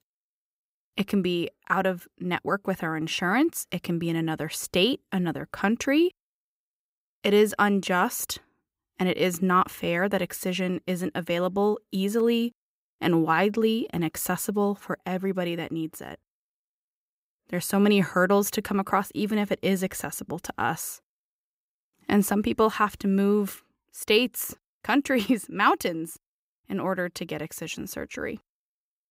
It can be out of network with our insurance, it can be in another state, another country. It is unjust, and it is not fair that excision isn't available easily and widely and accessible for everybody that needs it there's so many hurdles to come across even if it is accessible to us and some people have to move states countries mountains in order to get excision surgery